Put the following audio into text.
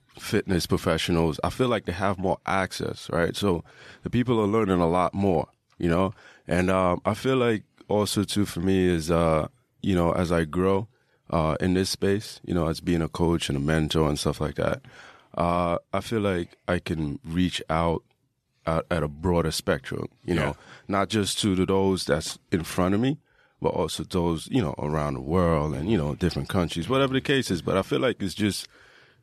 fitness professionals, I feel like they have more access, right? So the people are learning a lot more, you know. And um, I feel like also too for me is uh, you know as I grow uh, in this space, you know, as being a coach and a mentor and stuff like that, uh, I feel like I can reach out at, at a broader spectrum, you yeah. know, not just to the those that's in front of me but also those, you know, around the world and, you know, different countries, whatever the case is. But I feel like it's just,